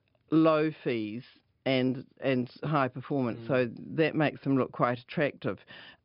low fees and and high performance mm. so that makes them look quite attractive